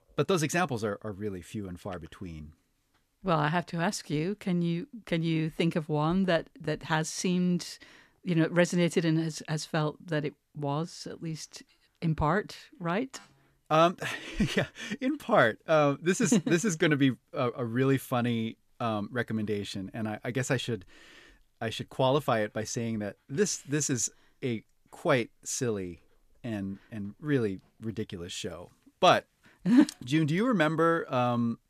but those examples are, are really few and far between. Well, I have to ask you can you can you think of one that, that has seemed, you know, resonated and has, has felt that it was at least in part right? Um, yeah, in part. Uh, this is this is going to be a, a really funny. Um, recommendation and I, I guess i should i should qualify it by saying that this this is a quite silly and and really ridiculous show but june do you remember um